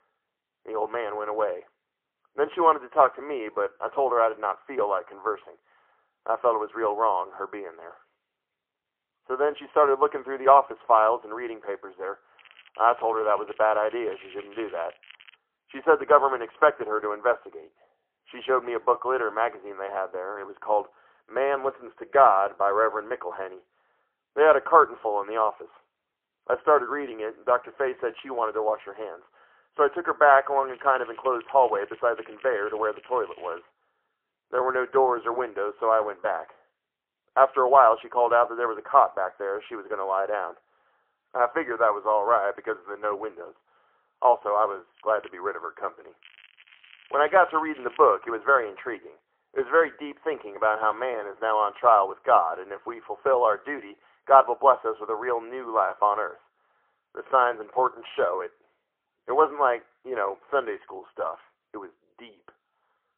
The old man went away. Then she wanted to talk to me, but I told her I did not feel like conversing. I felt it was real wrong, her being there. So then she started looking through the office files and reading papers there. I told her that was a bad idea, she shouldn't do that. She said the government expected her to investigate. She showed me a booklet or a magazine they had there. It was called Man Listens to God by Reverend Micklehenny. They had a carton full in the office. I started reading it, and Dr. Fay said she wanted to wash her hands... So, I took her back along a kind of enclosed hallway beside the conveyor to where the toilet was. There were no doors or windows, so I went back. After a while, she called out that there was a cot back there she was going to lie down. I figured that was all right because of the no windows. Also, I was glad to be rid of her company. When I got to reading the book, it was very intriguing. It was very deep thinking about how man is now on trial with God, and if we fulfill our duty, God will bless us with a real new life on Earth. The signs important show it. It wasn't like, you know, Sunday school stuff. It was deep.